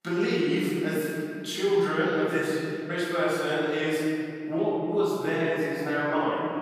believe as children of this rich person is what was theirs is now mine